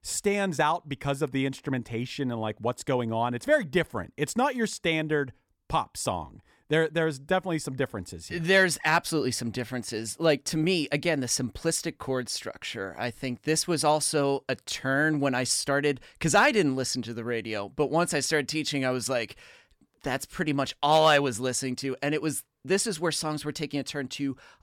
stands out because of the instrumentation and like what's going on. It's very different, it's not your standard pop song. There there's definitely some differences here. There's absolutely some differences. Like to me, again, the simplistic chord structure. I think this was also a turn when I started cuz I didn't listen to the radio, but once I started teaching, I was like that's pretty much all I was listening to and it was this is where songs were taking a turn to